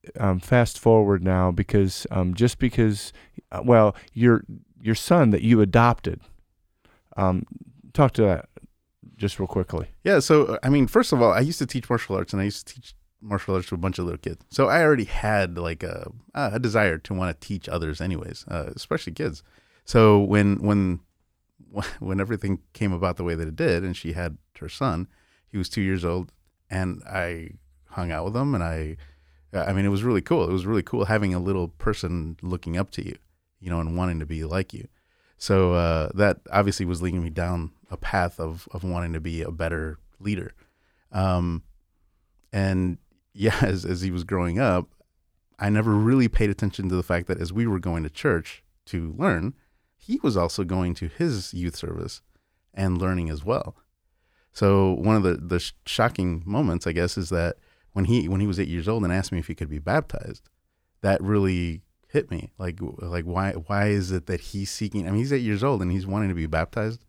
um, fast forward now because um, just because uh, well your your son that you adopted um, talk to that just real quickly yeah so i mean first of all i used to teach martial arts and i used to teach martial arts to a bunch of little kids so i already had like a, a desire to want to teach others anyways uh, especially kids so when when when everything came about the way that it did, and she had her son, he was two years old, and I hung out with him, and I, I mean, it was really cool. It was really cool having a little person looking up to you, you know, and wanting to be like you. So uh, that obviously was leading me down a path of of wanting to be a better leader. Um, and yeah, as, as he was growing up, I never really paid attention to the fact that as we were going to church to learn. He was also going to his youth service and learning as well. So one of the the sh- shocking moments, I guess, is that when he when he was eight years old and asked me if he could be baptized, that really hit me. Like like why why is it that he's seeking? I mean, he's eight years old and he's wanting to be baptized,